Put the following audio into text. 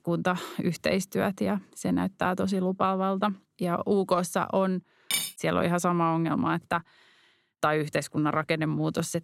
kuntayhteistyöt ja se näyttää tosi lupavalta. Ja UK on, siellä on ihan sama ongelma, että tai yhteiskunnan rakennemuutos,